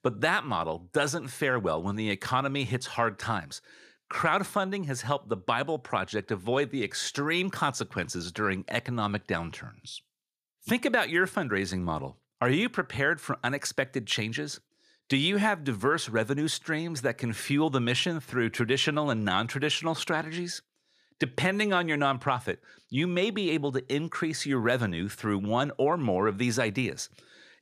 But that model doesn't fare well when the economy hits hard times. Crowdfunding has helped the Bible Project avoid the extreme consequences during economic downturns. Think about your fundraising model. Are you prepared for unexpected changes? Do you have diverse revenue streams that can fuel the mission through traditional and non traditional strategies? Depending on your nonprofit, you may be able to increase your revenue through one or more of these ideas